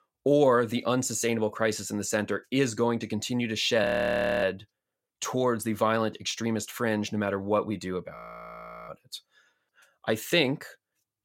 or the unsustainable crisis in the center is going to continue to shed towards the violent extremist fringe no matter what we do about it i think